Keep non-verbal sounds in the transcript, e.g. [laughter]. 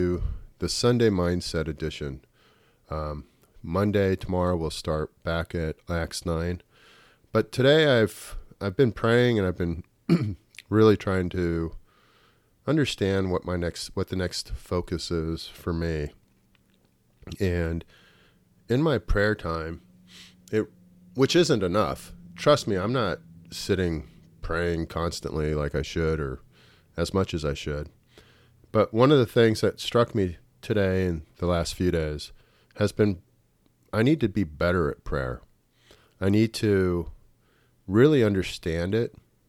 the Sunday Mindset Edition. Um, Monday, tomorrow we'll start back at acts nine. But today I've I've been praying and I've been [clears throat] really trying to understand what my next what the next focus is for me. And in my prayer time, it which isn't enough. Trust me, I'm not sitting praying constantly like I should or as much as I should. But one of the things that struck me today and the last few days has been I need to be better at prayer. I need to really understand it,